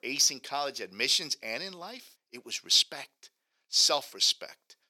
acing college admissions and in life. It was respect, self-respect.